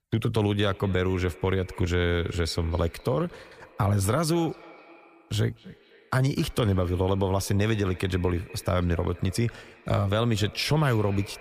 túto to ľudia ako berú, že v poriadku, že, že som lektor, ale zrazu, že ani ich to nebavilo, lebo vlastne nevedeli, keďže boli stavební robotníci, veľmi, že čo majú robiť,